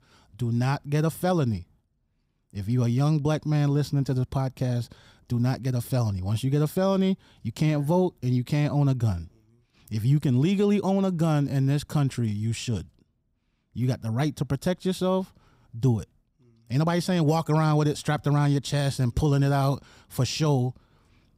do not get a felony if you are a young black man listening to this podcast do not get a felony once you get a felony you can't right. vote and you can't own a gun mm-hmm. if you can legally own a gun in this country you should you got the right to protect yourself do it Ain't nobody saying walk around with it strapped around your chest and pulling it out for show,